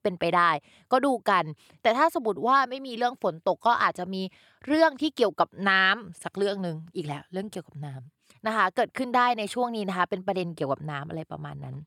้นเปปก็ดูกันแต่ถ้าสมมติว่าไม่มีเรื่องฝนตกก็อาจจะมีเรื่องที่เกี่ยวกับน้ําสักเรื่องหนึง่งอีกแล้วเรื่องเกี่ยวกับน้ํานะคะเกิดขึ้นได้ในช่วงนี้นะคะเป็นประเด็นเกี่ยวกับน้ําอะไรประมาณนั้น